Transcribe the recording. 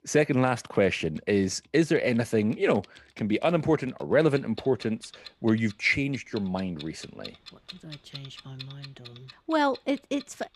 Second last question is: Is there anything you know can be unimportant or relevant importance where you've changed your mind recently? What did I change my mind on? Well, it, it's